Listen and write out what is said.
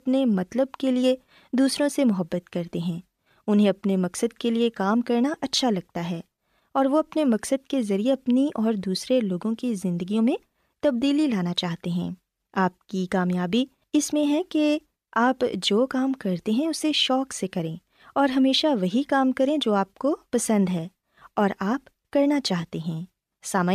اپنے مطلب کے لیے دوسروں سے محبت کرتے ہیں انہیں اپنے مقصد کے لیے کام کرنا اچھا لگتا ہے اور وہ اپنے مقصد کے ذریعے اپنی اور دوسرے لوگوں کی زندگیوں میں تبدیلی لانا چاہتے ہیں آپ کی کامیابی اس میں ہے کہ آپ جو کام کرتے ہیں اسے شوق سے کریں اور ہمیشہ وہی کام کریں جو آپ کو پسند ہے اور آپ کرنا چاہتے ہیں